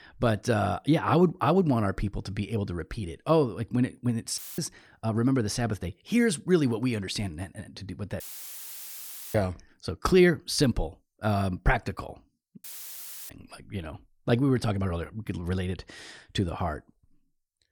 But uh, yeah, I would I would want our people to be able to repeat it. Oh, like when it when it says, uh, remember the Sabbath day, here's really what we understand that, and to do what that today. Yeah. So clear, simple, um, practical thing. Like, you know, like we were talking about earlier, we could relate it to the heart.